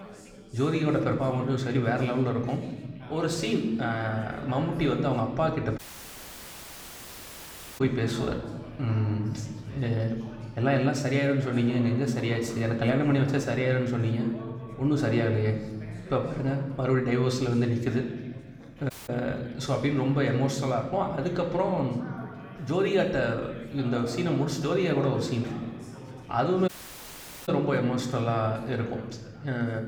ஜோதியோட பெர்ஃபார்மன்ஸும் சரி வேறு லெவலில் இருக்கும் ஒரு சீன் மம்முட்டி வந்து அவங்க அப்பா கிட்டே போய் பேசுவார் எல்லாம் எல்லாம் சரியாயிருன்னு சொன்னீங்க இங்கே எங்கே சரியாச்சு எனக்கு கல்யாணம் பண்ணி வச்சால் சரியாயிருந்த சொன்னீங்க ஒன்றும் சரியாகலையே இப்போ பாருங்கள் மறுபடியும் டைவோர்ஸில் வந்து நிற்குது ஸோ அப்படின்னு ரொம்ப எமோஷ்னலாக இருக்கும் அதுக்கப்புறம் ஜோதிகாட்ட இந்த சீனை முடிச்சு ஜோதிகா கூட ஒரு சீன் இருக்கும் அதுவுமே ரொம்ப எமோஷ்னலாக இருக்கும்